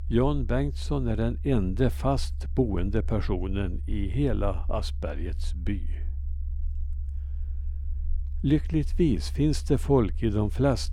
John Bengtsson är den enda fast boende personen i hela Aspergets by. Lyckligtvis finns det folk i de